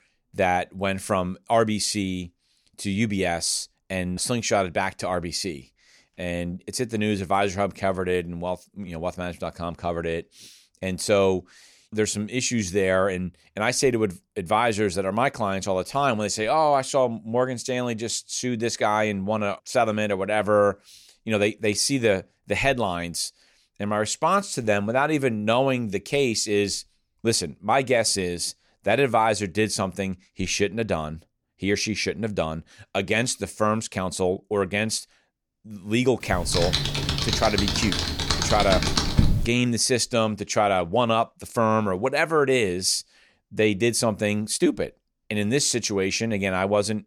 that went from RBC to UBS and slingshotted back to RBC. And it's hit the news, Advisor Hub covered it and Wealth you know, wealthmanagement.com covered it. And so- there's some issues there and and I say to advisors that are my clients all the time, when they say, Oh, I saw Morgan Stanley just sued this guy and won a settlement or whatever, you know, they they see the the headlines and my response to them without even knowing the case is, listen, my guess is that advisor did something he shouldn't have done, he or she shouldn't have done, against the firm's counsel or against legal counsel to try to be cute, to try to gain the system to try to one up the firm or whatever it is they did something stupid and in this situation again I wasn't